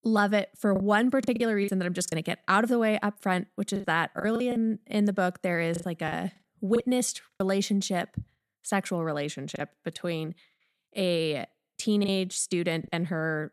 love it for one particular reason that I'm just going to get out of the way up front, which is that early in in the book there is like a witnessed relationship, sexual relationship between a teenage student and her